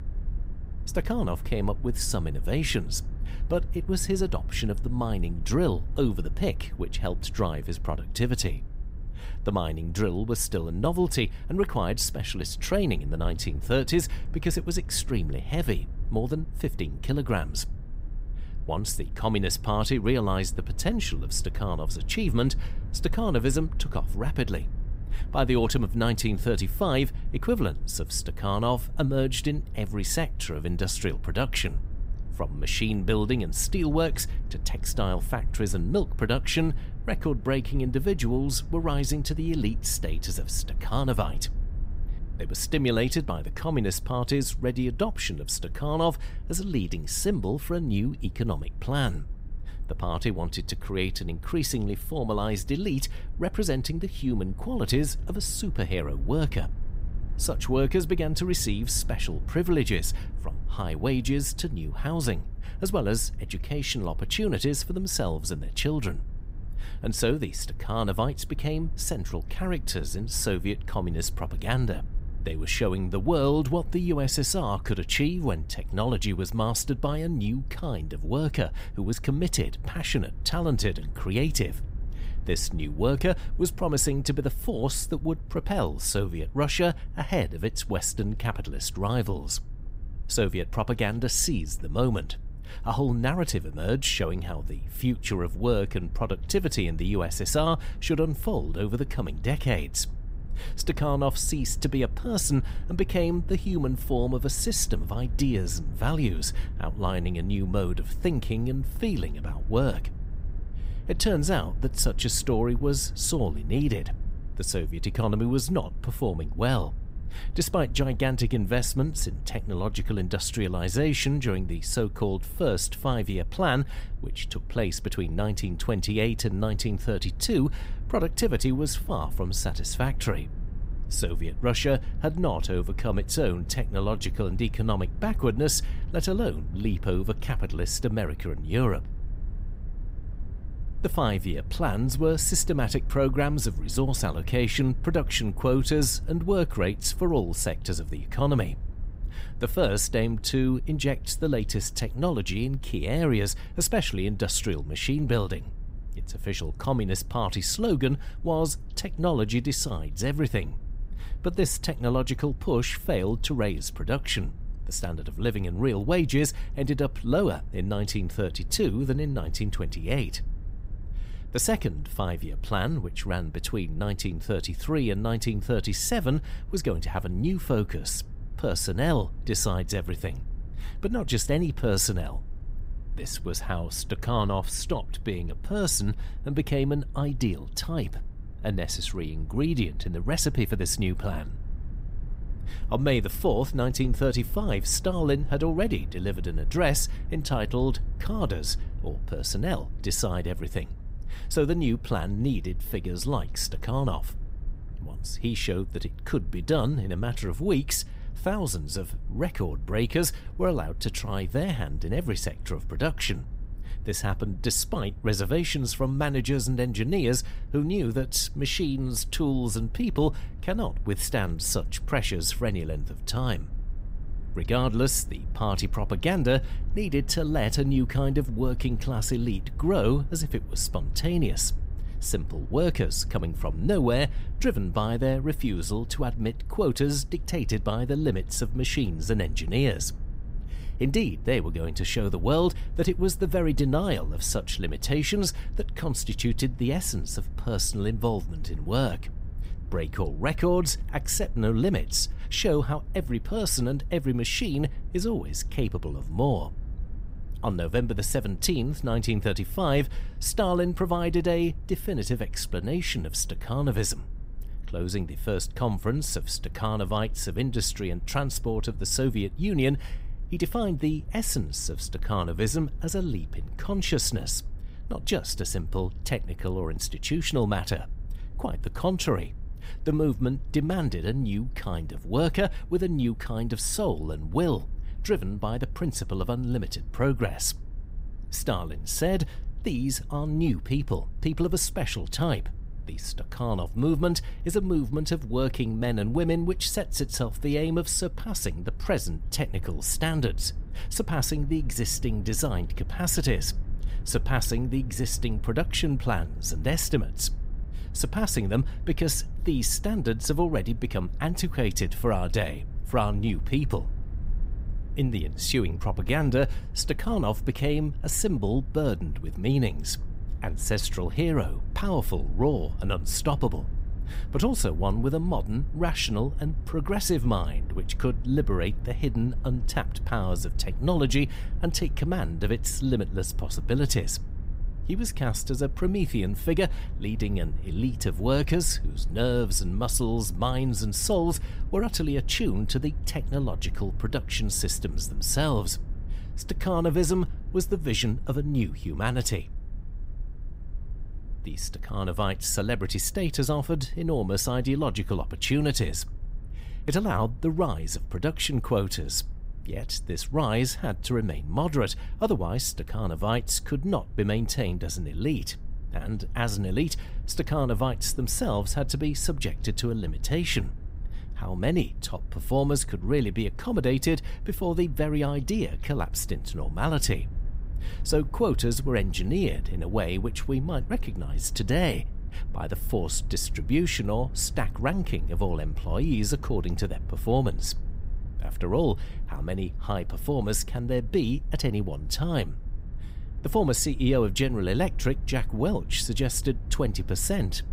Stakhanov came up with some innovations. But it was his adoption of the mining drill over the pick which helped drive his productivity. The mining drill was still a novelty and required specialist training in the 1930s because it was extremely heavy, more than 15 kilograms. Once the Communist Party realised the potential of Stakhanov's achievement, Stakhanovism took off rapidly. By the autumn of 1935, equivalents of Stakhanov emerged in every sector of industrial production. From machine building and steelworks to textile factories and milk production, record breaking individuals were rising to the elite status of Stakhanovite. They were stimulated by the Communist Party's ready adoption of Stakhanov as a leading symbol for a new economic plan. The party wanted to create an increasingly formalized elite representing the human qualities of a superhero worker. Such workers began to receive special privileges from high wages to new housing, as well as educational opportunities for themselves and their children. And so the Stakhanovites became central characters in Soviet communist propaganda. They were showing the world what the USSR could achieve when technology was mastered by a new kind of worker who was committed, passionate, talented and creative. This new worker was promising to be the force that would propel Soviet Russia ahead of its Western capitalist rivals. Soviet propaganda seized the moment. A whole narrative emerged showing how the future of work and productivity in the USSR should unfold over the coming decades. Stakhanov ceased to be a person and became the human form of a system of ideas and values, outlining a new mode of thinking and feeling about work. It turns out that such a story was sorely needed. The Soviet economy was not performing well. Despite gigantic investments in technological industrialization during the so-called first five-year plan, which took place between 1928 and 1932, productivity was far from satisfactory. Soviet Russia had not overcome its own technological and economic backwardness, let alone leap over capitalist America and Europe. The five-year plans were systematic programs of resource allocation, production quotas, and work rates for all sectors of the economy. The first aimed to inject the latest technology in key areas, especially industrial machine building. Its official Communist Party slogan was, technology decides everything. But this technological push failed to raise production. The standard of living and real wages ended up lower in 1932 than in 1928. The second five-year plan, which ran between 1933 and 1937, was going to have a new focus. Personnel decides everything, but not just any personnel. This was how Stakhanov stopped being a person and became an ideal type, a necessary ingredient in the recipe for this new plan. On May 4, 1935, Stalin had already delivered an address entitled Kardas, or Personnel, Decide Everything. So the new plan needed figures like Stakhanov. Once he showed that it could be done in a matter of weeks, thousands of record breakers were allowed to try their hand in every sector of production. This happened despite reservations from managers and engineers who knew that machines, tools, and people cannot withstand such pressures for any length of time. Regardless, the party propaganda needed to let a new kind of working class elite grow as if it was spontaneous. Simple workers coming from nowhere driven by their refusal to admit quotas dictated by the limits of machines and engineers. Indeed, they were going to show the world that it was the very denial of such limitations that constituted the essence of personal involvement in work break all records, accept no limits, show how every person and every machine is always capable of more. On November 17, 1935, Stalin provided a definitive explanation of Stakhanovism. Closing the First Conference of Stakhanovites of Industry and Transport of the Soviet Union, he defined the essence of Stakhanovism as a leap in consciousness, not just a simple technical or institutional matter. Quite the contrary. The movement demanded a new kind of worker with a new kind of soul and will, driven by the principle of unlimited progress. Stalin said, "These are new people, people of a special type. The Stakhanov movement is a movement of working men and women which sets itself the aim of surpassing the present technical standards, surpassing the existing designed capacities, surpassing the existing production plans and estimates." Surpassing them because these standards have already become antiquated for our day, for our new people. In the ensuing propaganda, Stakhanov became a symbol burdened with meanings. Ancestral hero, powerful, raw and unstoppable. But also one with a modern, rational and progressive mind which could liberate the hidden, untapped powers of technology and take command of its limitless possibilities. He was cast as a Promethean figure, leading an elite of workers whose nerves and muscles, minds and souls were utterly attuned to the technological production systems themselves. Stakhanovism was the vision of a new humanity. The stakhanovite celebrity state has offered enormous ideological opportunities. It allowed the rise of production quotas Yet this rise had to remain moderate; otherwise, Stakhanovites could not be maintained as an elite. And as an elite, Stakhanovites themselves had to be subjected to a limitation: how many top performers could really be accommodated before the very idea collapsed into normality? So quotas were engineered in a way which we might recognize today, by the forced distribution or stack ranking of all employees according to their performance. After all, how many high performers can there be at any one time? The former CEO of General Electric, Jack Welch, suggested